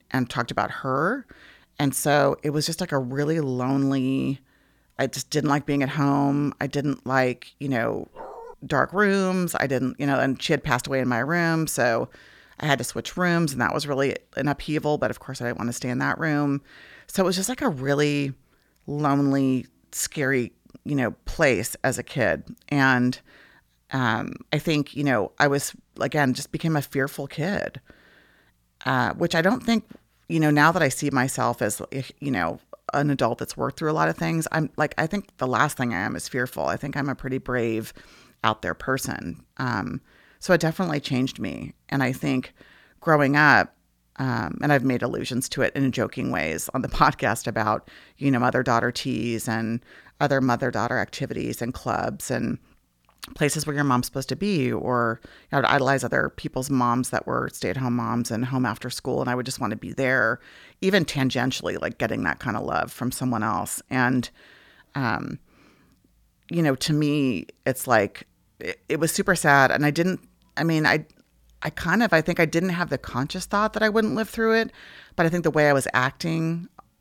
and talked about her. And so it was just like a really lonely, I just didn't like being at home. I didn't like, you know, dark rooms i didn't you know and she had passed away in my room so i had to switch rooms and that was really an upheaval but of course i didn't want to stay in that room so it was just like a really lonely scary you know place as a kid and um, i think you know i was again just became a fearful kid uh, which i don't think you know now that i see myself as you know an adult that's worked through a lot of things i'm like i think the last thing i am is fearful i think i'm a pretty brave out there person. Um, so it definitely changed me and I think growing up um, and I've made allusions to it in joking ways on the podcast about you know mother-daughter teas and other mother-daughter activities and clubs and places where your mom's supposed to be or I'd you know, idolize other people's moms that were stay-at-home moms and home after school and I would just want to be there even tangentially like getting that kind of love from someone else and um you know to me it's like it, it was super sad and i didn't i mean i i kind of i think i didn't have the conscious thought that i wouldn't live through it but i think the way i was acting